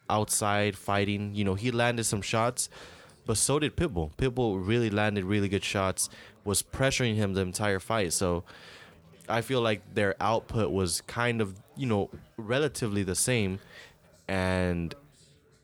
outside fighting, you know, he landed some shots. But so did Pitbull. Pitbull really landed really good shots. Was pressuring him the entire fight. So I feel like their output was kind of you know relatively the same, and